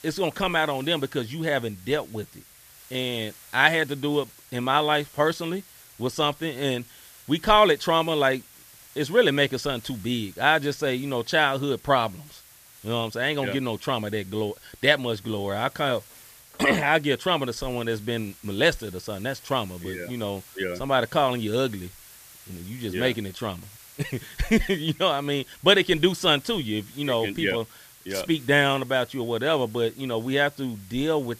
It's going to come out on them because you haven't dealt with it. And I had to do it in my life personally with something. And we call it trauma, like it's really making something too big. I just say, you know, childhood problems. You know what I'm saying? I ain't gonna yeah. get no trauma that glow, that much glory. I call I give trauma to someone that's been molested or something. That's trauma. But yeah. you know, yeah. somebody calling you ugly, you know, you just yeah. making it trauma. you know what I mean? But it can do something to you. If you know can, people yeah. Yeah. speak down about you or whatever, but you know, we have to deal